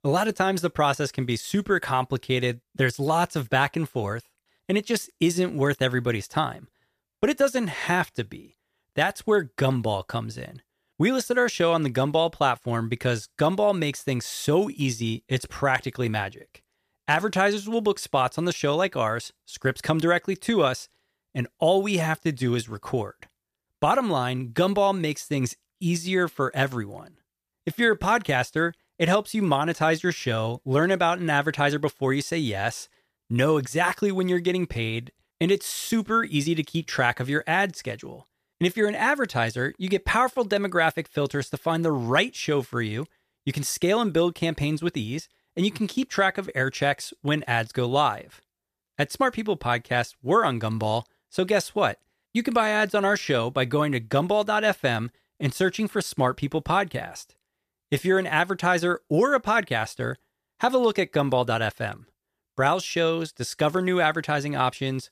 A lot of times, the process can be super complicated, there's lots of back and forth, and it just isn't worth everybody's time. But it doesn't have to be. That's where Gumball comes in. We listed our show on the Gumball platform because Gumball makes things so easy, it's practically magic. Advertisers will book spots on the show like ours, scripts come directly to us, and all we have to do is record. Bottom line, Gumball makes things easier for everyone. If you're a podcaster, it helps you monetize your show, learn about an advertiser before you say yes, know exactly when you're getting paid. And it's super easy to keep track of your ad schedule. And if you're an advertiser, you get powerful demographic filters to find the right show for you. You can scale and build campaigns with ease. And you can keep track of air checks when ads go live. At Smart People Podcast, we're on Gumball. So guess what? You can buy ads on our show by going to gumball.fm and searching for Smart People Podcast. If you're an advertiser or a podcaster, have a look at gumball.fm browse shows discover new advertising options